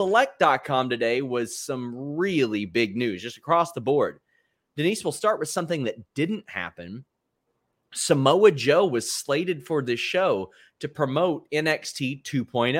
today was some really big news just across the board denise will start with something that didn't happen samoa joe was slated for this show to promote nxt